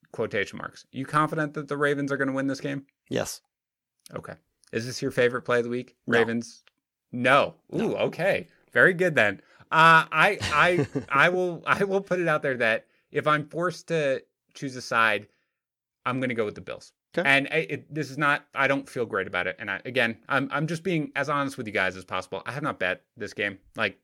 quotation marks. You confident that the Ravens are going to win this game? Yes. Okay. Is this your favorite play of the week, no. Ravens? No. no. Ooh. Okay. Very good then. Uh, I I I will I will put it out there that if I'm forced to choose a side, I'm going to go with the Bills. Okay. And I, it, this is not. I don't feel great about it. And I, again, I'm I'm just being as honest with you guys as possible. I have not bet this game. Like